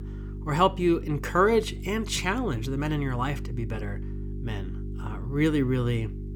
or help you encourage and challenge the men in your life to be better men. Uh, really, really,